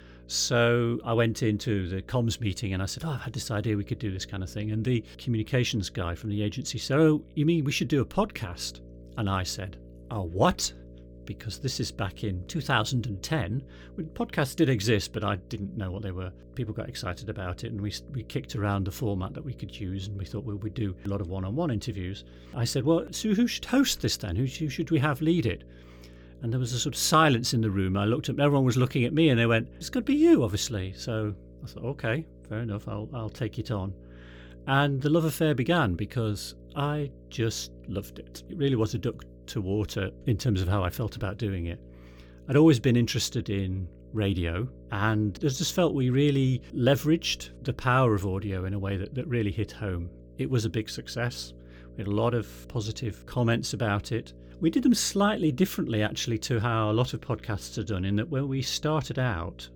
so I went into the comms meeting and I said, oh, I had this idea we could do this kind of thing. And the communications guy from the agency said, Oh, you mean we should do a podcast? And I said, A what? Because this is back in 2010. when Podcasts did exist, but I didn't know what they were. People got excited about it and we, we kicked around the format that we could use and we thought we would do a lot of one on one interviews. I said, Well, so who should host this then? Who should we have lead it? And there was a sort of silence in the room. I looked at everyone was looking at me and they went, it's got to be you, obviously. So I thought, OK, fair enough. I'll, I'll take it on. And the love affair began because I just loved it. It really was a duck to water in terms of how I felt about doing it. I'd always been interested in radio and just felt we really leveraged the power of audio in a way that, that really hit home. It was a big success. We had a lot of positive comments about it. We did them slightly differently, actually, to how a lot of podcasts are done. In that, when we started out,